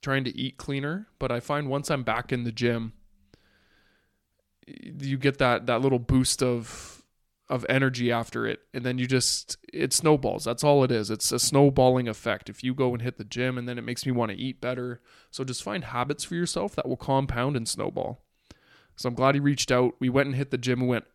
trying to eat cleaner. But I find once I'm back in the gym, you get that that little boost of of energy after it. And then you just it snowballs. That's all it is. It's a snowballing effect. If you go and hit the gym and then it makes me want to eat better. So just find habits for yourself that will compound and snowball. So I'm glad he reached out. We went and hit the gym and we went